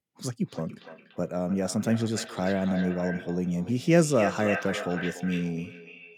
I was like, "You punk!" But um, yeah, sometimes he'll just cry randomly while I'm holding him. He he has a higher threshold with me,